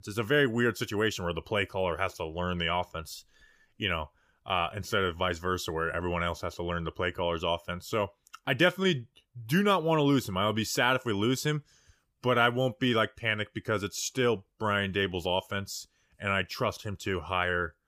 It's a very weird situation where the play caller has to learn the offense you know. Uh, instead of vice versa, where everyone else has to learn the play caller's offense. So, I definitely do not want to lose him. I'll be sad if we lose him, but I won't be like panicked because it's still Brian Dable's offense, and I trust him to hire